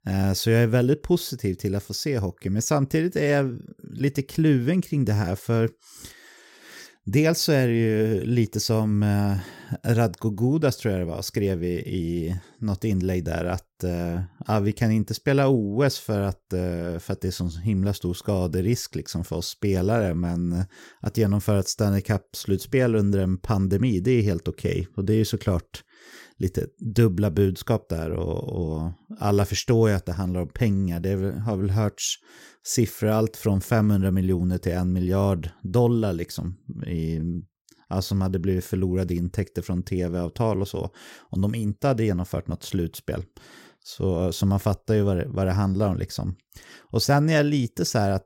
Så jag är väldigt positiv till att få se hockey, men samtidigt är jag lite kluven kring det här, för dels så är det ju lite som Radko Godas tror jag det var, skrev i, i något inlägg där, att Ja, vi kan inte spela OS för att, för att det är så himla stor skaderisk liksom för oss spelare. Men att genomföra ett Stanley Cup-slutspel under en pandemi, det är helt okej. Okay. Och det är ju såklart lite dubbla budskap där. Och, och alla förstår ju att det handlar om pengar. Det har väl hörts siffror allt från 500 miljoner till en miljard dollar liksom. Som alltså hade blivit förlorade intäkter från tv-avtal och så. Om de inte hade genomfört något slutspel. Så, så man fattar ju vad det, vad det handlar om liksom. Och sen är jag lite så här